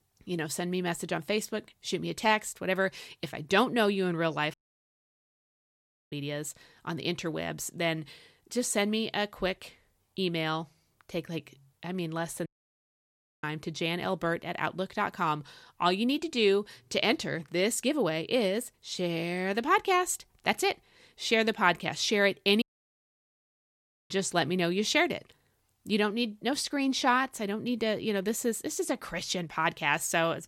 you know send me a message on Facebook shoot me a text whatever if I don't know you in real life medias on the interwebs then just send me a quick email take like i mean less than time to janelbert at outlook.com all you need to do to enter this giveaway is share the podcast that's it share the podcast share it anywhere just let me know you shared it you don't need no screenshots i don't need to you know this is this is a christian podcast so it's